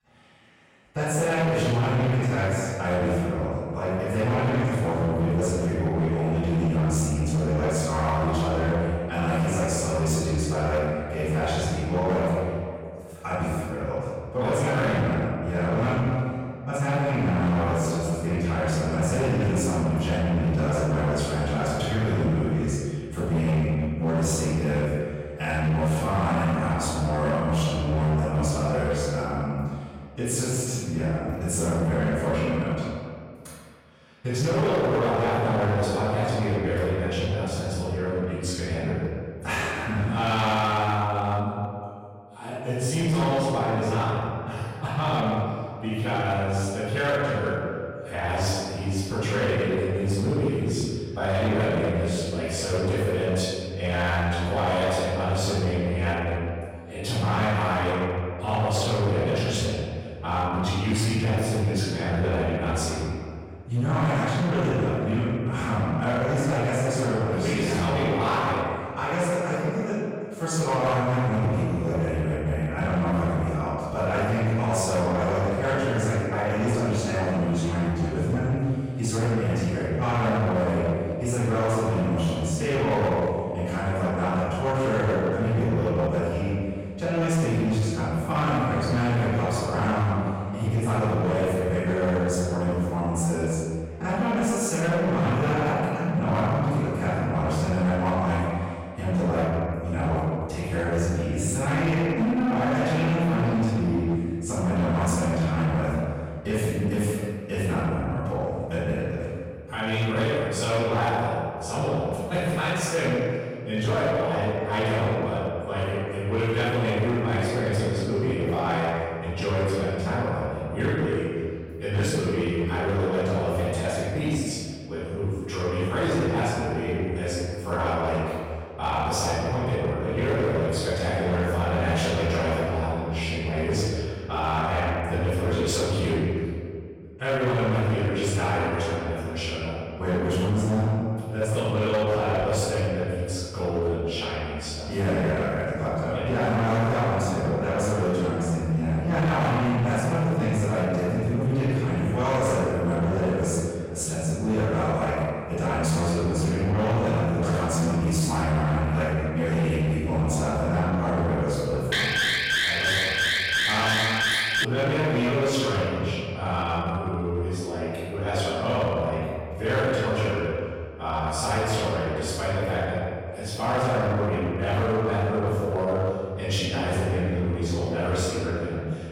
that said if she wanted to make a text, I'd be thrilled like if they wanted to make the fourth movie of this a prequel where we only do the young scenes where they like snarl at each other and like he's like slowly seduced by like gay fascist evil like th- I'd be thrilled, but That'd what's happening great. now yeah when I'm What's happening now is just it's getting tiresome. And I say that even as someone who genuinely does admire this franchise, particularly the movies, for being more distinctive and more fun and perhaps more emotionally warm than most others. Um, it's just, yeah, it's a very unfortunate note. It's notable that we're about half an hour into this podcast. We have barely mentioned ostensible hero Newt Scamander. um, uh, it seems almost by design um, because the character, as he's portrayed in these movies by Eddie Redmayne, is just, like so diffident and quiet and unassuming, and to my eye, almost totally uninteresting. Um, but do you see depths in Newt's commander that I do not see? You know, I actually really like Newt. Um, or at least, I guess I sort of understand. Please tell me why. I guess the, I think that the first of all, I'm like one of the people who like Eddie Redmayne. I don't know if I can be helped, but I think also I like the character because I, I at least understand what the movie's trying to do with him. He's sort of an anti-Harry Potter in a way. He's like relatively emotionally stable and kind of like not that tortured. Maybe a little, but he generally speaking it's just kind of fun and charismatic and pops around and he gets out of the way for bigger supporting performances and i don't necessarily mind that i, I don't know i want him to get with katherine waterston and i want like him to like you know take care of his beasts and i i don't know I, I generally find him to be someone i don't mind spending time with if if if not memorable admittedly i mean great i'm so glad that Someone like finds him enjoyable. I, I don't, but like it, it would have definitely improved my experience of this movie if I enjoyed spending time around him. Weirdly, in this movie, I really liked all the fantastic beasts wh- who drove me crazy last movie As for how like uh, beside the point they were. But here they're like spectacular and fun and actually like drive the plot in interesting ways. Uh, and the Nifflers are so cute. Everyone in my theater just died every time the Nifflers showed up. Wait, which one is that? That's the little platypus thing that eats gold and shiny stuff. Yeah, yeah. Okay. The klepto. Yeah. yeah. No, I liked that one too. That was a really charming scene at the end. Yeah, no, I mean, that's one of the things that I did think the movie did kind of well is that it remembered that it was ostensibly about like the dinosaurs of the wizarding world and like there was right. constantly bees flying around and like nearly eating people and stuff. And that part of it was really fun. That was fun. Um, then we have Lita Lestrange um, who is like, who has her own like very tortured. Uh, side story, despite the fact that, as far as I remember, we have never met her before and she dies at the end of the movie, so we'll never see her again.